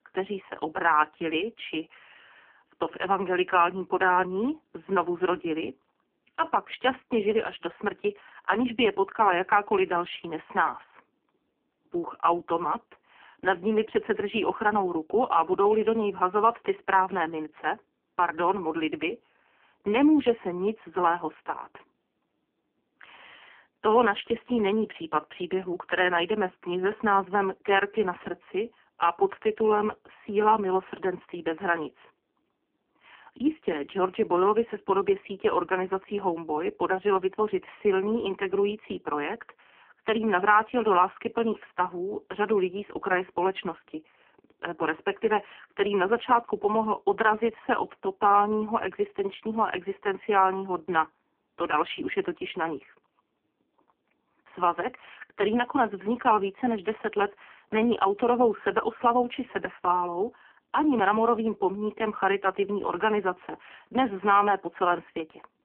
kteří se obrátili či to v evangelikálním podání znovu zrodili a pak šťastně žili až do smrti, aniž by je potkala jakákoliv další nesnás. Bůh automat nad nimi přece drží ochranou ruku a budou-li do něj vhazovat ty správné mince, pardon, modlitby, nemůže se nic zlého stát. Toho naštěstí není případ příběhu, které najdeme v knize s názvem Kerky na srdci a pod titulem Síla milosrdenství bez hranic. Jistě Georgi Boylovi se v podobě sítě organizací Homeboy podařilo vytvořit silný integrující projekt, kterým navrátil do lásky plných vztahů řadu lidí z okraje společnosti, nebo respektive kterým na začátku pomohl odrazit se od totálního existenčního a existenciálního dna. To další už je totiž na nich. Svazek, který nakonec vznikal více než 10 let, není autorovou sebeoslavou či sebechválou ani mramorovým pomníkem charitativní organizace, dnes známé po celém světě.